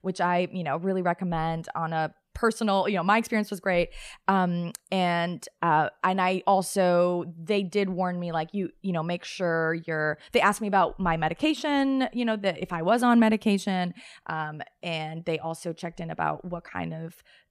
which I, you know, really recommend on a, Personal, you know, my experience was great, um, and uh, and I also they did warn me like you you know make sure you're they asked me about my medication you know that if I was on medication, um, and they also checked in about what kind of uh,